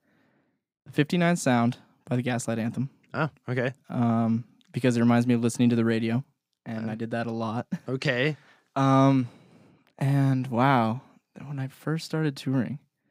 "59 Sound" by the Gaslight Anthem. Oh, okay. Um because it reminds me of listening to the radio, and uh, I did that a lot, okay um and wow, when I first started touring,